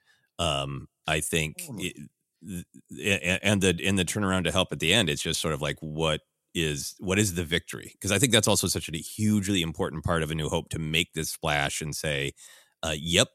Um, I think, oh. it, th- and the in the turnaround to help at the end, it's just sort of like what is what is the victory? Because I think that's also such a hugely important part of a new hope to make this splash and say. Uh, yep.